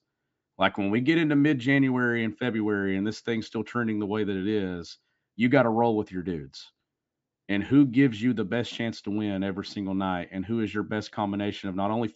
Like when we get into mid January and February and this thing's still trending the way that it is, you got to roll with your dudes. And who gives you the best chance to win every single night? And who is your best combination of not only